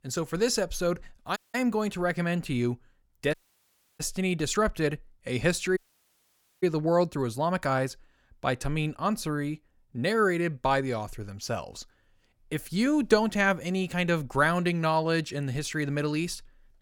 And so for this episode, I am going to recommend to you Destiny Disrupted: A History of the World Through Islamic Eyes by Tamin Ansari, narrated by the author themselves. If you don't have any kind of grounding knowledge in the history of the Middle East,